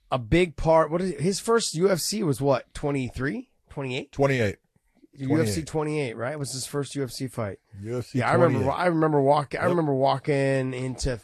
a big part what is his first ufc was what 23 28? 28 28 28. UFC twenty eight, right? It was his first UFC fight? UFC yeah, I remember. I remember walking. I yep. remember walking into f-